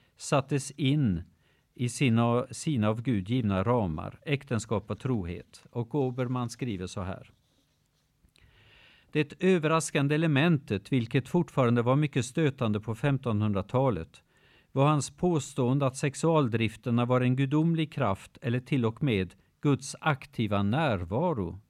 sattes in i sina, sina av Gud givna ramar, äktenskap och trohet. Och Obermann skriver så här. Det överraskande elementet, vilket fortfarande var mycket stötande på 1500-talet, var hans påstående att sexualdrifterna var en gudomlig kraft eller till och med Guds aktiva närvaro,